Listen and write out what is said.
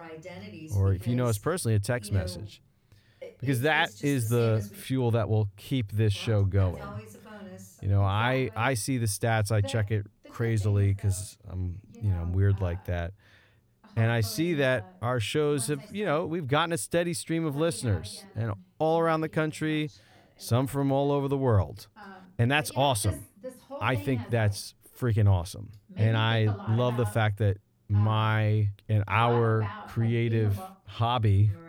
Or if you know us personally, a text message, because that is the fuel that will keep this show going. You know, I, I see the stats, I check it crazily because I'm, you know, I'm weird like that. And I see that our shows have, you know, we've gotten a steady stream of listeners and all around the country, some from all over the world. And that's awesome. I think that's freaking awesome. And I love the fact that. My and our creative hobby,